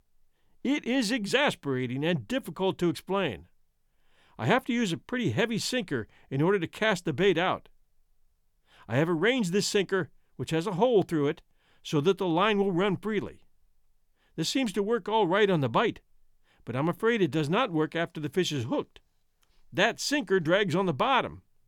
It is exasperating and difficult to explain. I have to use a pretty heavy sinker in order to cast the bait out. I have arranged this sinker, which has a hole through it, so that the line will run freely. This seems to work all right on the bite, but I am afraid it does not work after the fish is hooked. That sinker drags on the bottom.